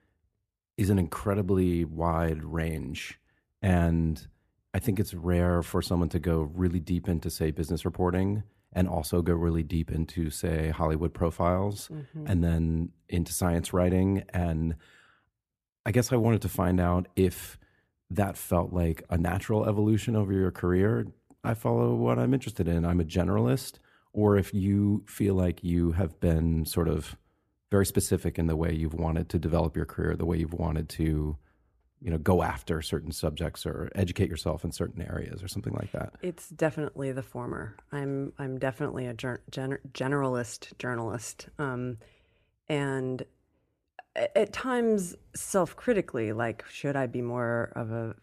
is an incredibly wide range, and I think it's rare for someone to go really deep into say business reporting and also go really deep into say Hollywood profiles mm-hmm. and then into science writing and I guess I wanted to find out if. That felt like a natural evolution over your career. I follow what I'm interested in. I'm a generalist. Or if you feel like you have been sort of very specific in the way you've wanted to develop your career, the way you've wanted to, you know, go after certain subjects or educate yourself in certain areas or something like that. It's definitely the former. I'm I'm definitely a ger- gener- generalist journalist, um, and. At times, self-critically, like should I be more of a?